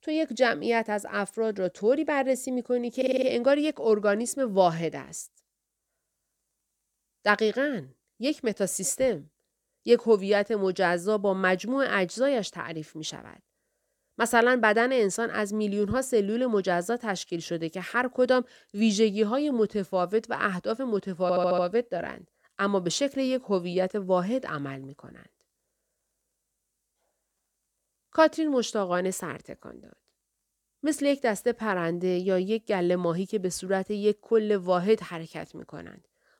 یک جمعیت از افراد را طوری بررسی می کنی که انگار یک ارگانیسم واحد است. دقیقا، یک متاسیستم، یک هویت مجزا با مجموع اجزایش تعریف می شود. مثلا بدن انسان از میلیون ها سلول مجزا تشکیل شده که هر کدام ویژگی های متفاوت و اهداف متفاوت دارند اما به شکل یک هویت واحد عمل می کنن. کاترین مشتاقانه سرتکان داد. مثل یک دسته پرنده یا یک گله ماهی که به صورت یک کل واحد حرکت می